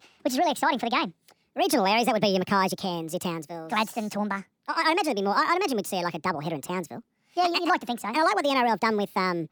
which is really exciting for the game. Regional areas, that would be your Mackays, your Cairns, your Townsville. Gladstone, Toowoomba. I, I'd imagine there'd be more. I, I'd imagine we'd see it like a double header in Townsville. Yeah, you'd and, like and, to think so. And I like what the NRL have done with um,